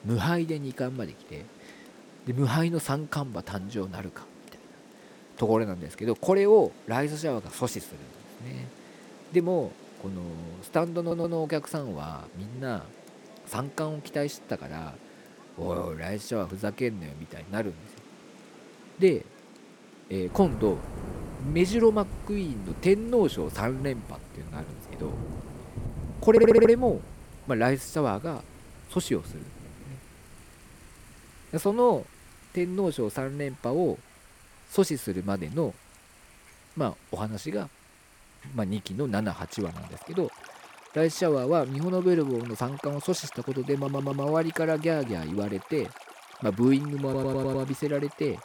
無敗で二冠まで来てで無敗の三冠馬誕生なるか。ところなんですけどこれをライスシャワーが阻止するんですねでもこのスタンドのお客さんはみんな三冠を期待してたからおライスシャワーふざけんなよみたいになるんですよで、えー、今度目白マックイーンの天皇賞三連覇っていうのがあるんですけどこれもまライスシャワーが阻止をするんですねその天皇賞三連覇を阻止するまでのまあ、お話が、まあ、2期の78話なんですけど「ライスシャワー」はミホノ・ベルボンの参観を阻止したことで周りからギャーギャー言われて、まあ、ブーイングも浴びせられて